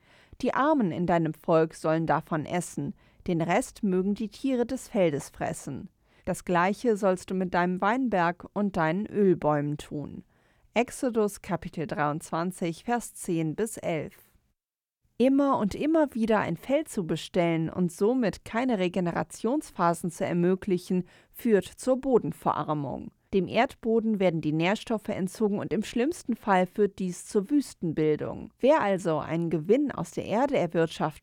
Die Armen in deinem Volk sollen davon essen, den Rest mögen die Tiere des Feldes fressen. Das gleiche sollst du mit deinem Weinberg und deinen Ölbäumen tun. Exodus Kapitel 23 Vers 10 bis 11. Immer und immer wieder ein Feld zu bestellen und somit keine Regenerationsphasen zu ermöglichen, führt zur Bodenverarmung. Dem Erdboden werden die Nährstoffe entzogen und im schlimmsten Fall führt dies zur Wüstenbildung. Wer also einen Gewinn aus der Erde